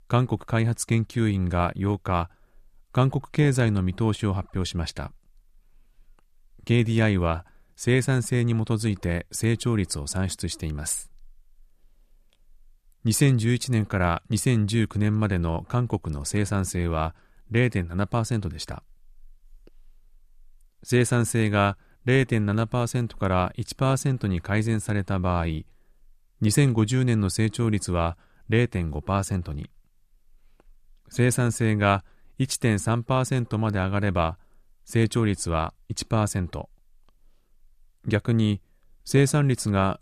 韓国開発研究院が8日韓国経済の見通しを発表しました KDI は生産性に基づいて成長率を算出しています2011年から2019年までの韓国の生産性は0.7%でした生産性が0.7%から1%に改善された場合、2050年の成長率は0.5%に、生産性が1.3%まで上がれば、成長率は1%、逆に生産率が